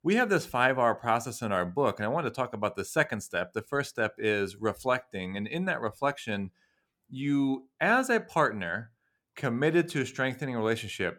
we have this five hour process in our book and i want to talk about the second step the first step is reflecting and in that reflection you as a partner committed to a strengthening relationship